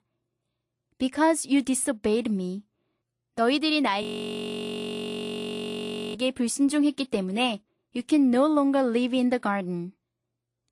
Because you disobeyed me. 너희들이 나에게 불순종했기 때문에 you can no longer live in the garden.